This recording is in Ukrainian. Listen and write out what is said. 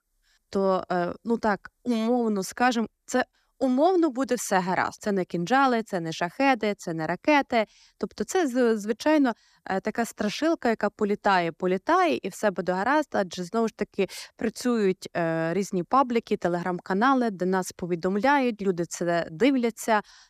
то ну так умовно скажемо це. Умовно буде все гаразд. Це не кінжали, це не шахеди, це не ракети. Тобто, це звичайно така страшилка, яка політає, політає, і все буде гаразд, адже знову ж таки працюють різні пабліки, телеграм-канали, де нас повідомляють. Люди це дивляться,